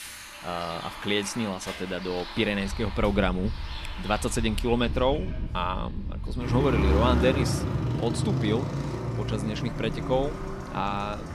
a vkliecnila sa teda do Pirenejského programu 27 km. A ako sme už hovorili, Rohan Dennis odstúpil počas dnešných pretekov. A